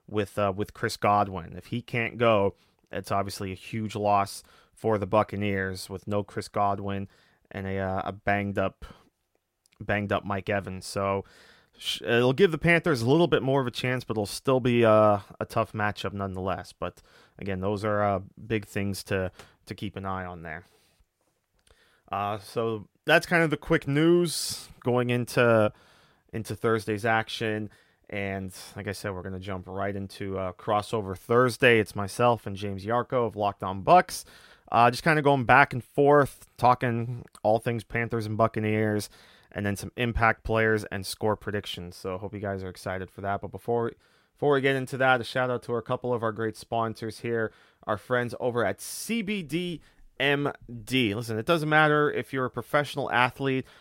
with uh, with Chris Godwin, if he can't go, it's obviously a huge loss for the Buccaneers with no Chris Godwin and a uh, a banged up banged up Mike Evans. So it'll give the Panthers a little bit more of a chance, but it'll still be a, a tough matchup nonetheless. But again, those are uh, big things to to keep an eye on there. Uh, so that's kind of the quick news going into into thursday's action and like i said we're going to jump right into uh, crossover thursday it's myself and james yarko of locked on bucks uh, just kind of going back and forth talking all things panthers and buccaneers and then some impact players and score predictions so i hope you guys are excited for that but before we, before we get into that a shout out to our, a couple of our great sponsors here our friends over at cbd MD. Listen, it doesn't matter if you're a professional athlete,